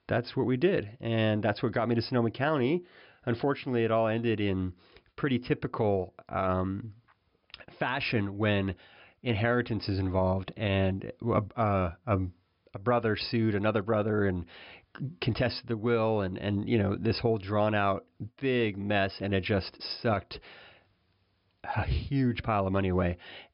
that's what we did, and that's what got me to Sonoma County. Unfortunately, it all ended in pretty typical. Um, Fashion when inheritance is involved, and uh, a, a brother sued another brother and contested the will, and, and you know, this whole drawn out big mess, and it just sucked a huge pile of money away.